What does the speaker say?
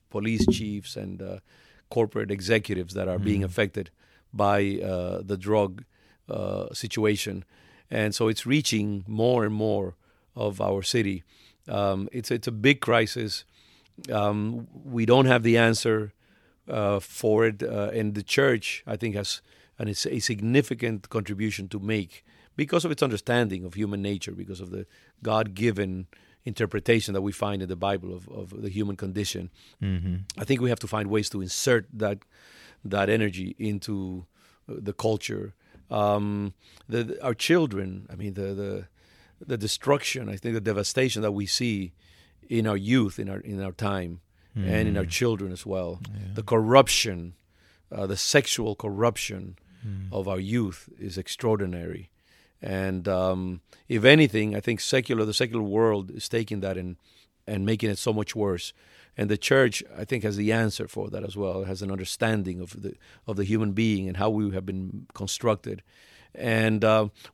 police chiefs and uh, corporate executives that are mm-hmm. being affected by uh, the drug uh, situation, and so it's reaching more and more of our city. Um, it's it's a big crisis. Um, we don't have the answer. Uh, for it, uh, and the church I think has it 's a significant contribution to make because of its understanding of human nature, because of the god given interpretation that we find in the Bible of, of the human condition. Mm-hmm. I think we have to find ways to insert that that energy into the culture um, the, our children i mean the, the the destruction I think the devastation that we see in our youth in our in our time. Mm. and in our children as well yeah. the corruption uh, the sexual corruption mm. of our youth is extraordinary and um, if anything i think secular the secular world is taking that in, and making it so much worse and the church i think has the answer for that as well it has an understanding of the, of the human being and how we have been constructed and uh,